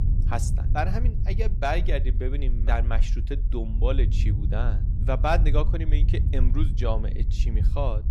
هستن برای همین اگر برگردیم ببینیم در مشروطه دنبال چی بودن و بعد نگاه کنیم به اینکه امروز جامعه چی میخواد